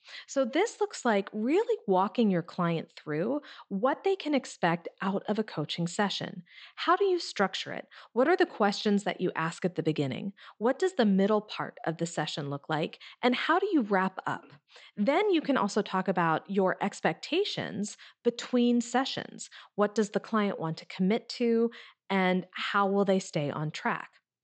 So, this looks like really walking your client through what they can expect out of a coaching session. How do you structure it? What are the questions that you ask at the beginning? What does the middle part of the session look like? And how do you wrap up? Then, you can also talk about your expectations between sessions. What does the client want to commit to? And how will they stay on track?